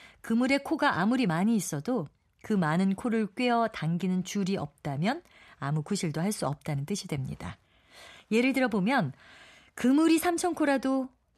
그물의 코가 아무리 많이 있어도 그 많은 코를 꿰어 당기는 줄이 없다면 아무 구실도 할수 없다는 뜻이 됩니다. 예를 들어 보면 그물이 삼천코라도